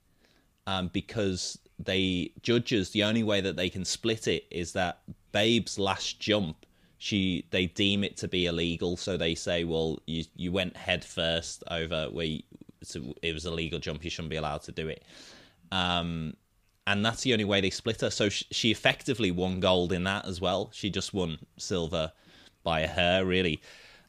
because the judges, the only way that they can split it is that Babe's last jump, she they deem it to be illegal. So they say, well, you you went head first over where you, so it was a legal jump. You shouldn't be allowed to do it. Um, and that's the only way they split her. So sh- she effectively won gold in that as well. She just won silver by her, really,